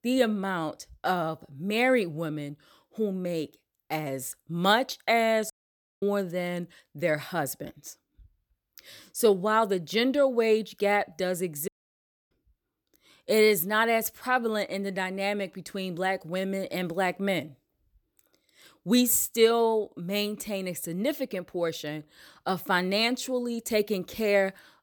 the amount of married women who make as much as more than their husbands. So while the gender wage gap does exist, it is not as prevalent in the dynamic between Black women and Black men. We still maintain a significant portion of financially taking care